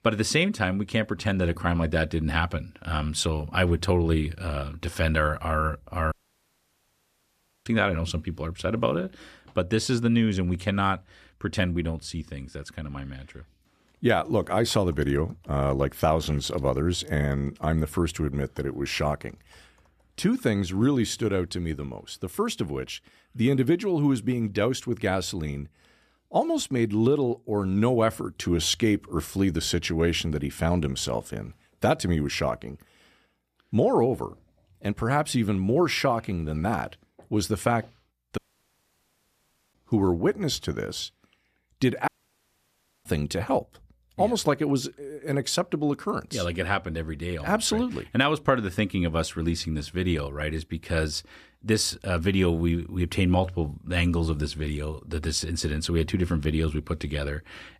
but at the same time, we can't pretend that a crime like that didn't happen. Um, so I would totally uh, defend our, our, our posting that. I know some people are upset about it, but this is the news, and we cannot pretend we don't see things. That's kind of my mantra. Yeah, look, I saw the video, uh, like thousands of others, and I'm the first to admit that it was shocking. Two things really stood out to me the most. The first of which, the individual who was being doused with gasoline almost made little or no effort to escape or flee the situation that he found himself in. That to me was shocking. Moreover, and perhaps even more shocking than that, was the fact that who were witness to this did nothing to help. Yes. Almost like it was an acceptable occurrence. Yeah, like it happened every day. Almost. Absolutely, and that was part of the thinking of us releasing this video. Right, is because this uh, video we we obtained multiple angles of this video that this incident. So we had two different videos we put together,